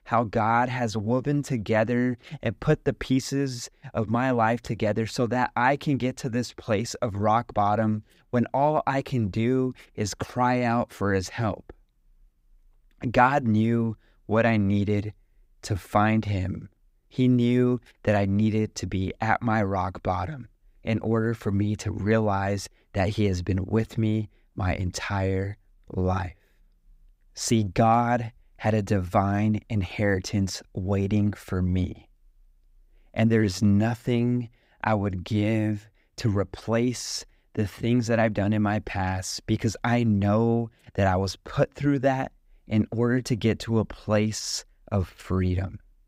how God has woven together and put the pieces of my life together so that I can get to this place of rock bottom when all I can do is cry out for his help. God knew what I needed to find him. He knew that I needed to be at my rock bottom in order for me to realize that he has been with me my entire Life. See, God had a divine inheritance waiting for me. And there is nothing I would give to replace the things that I've done in my past because I know that I was put through that in order to get to a place of freedom.